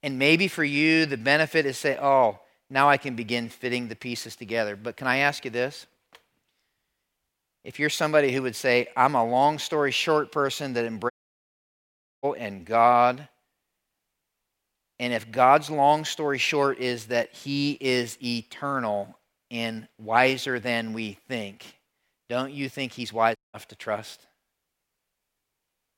And maybe for you, the benefit is say, oh, now I can begin fitting the pieces together. But can I ask you this? If you're somebody who would say, I'm a long story short person that embraces Bible and God. And if God's long story short is that he is eternal and wiser than we think, don't you think he's wise enough to trust?